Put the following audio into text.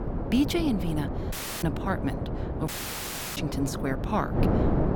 b j and vina an apartment overlooking washington square park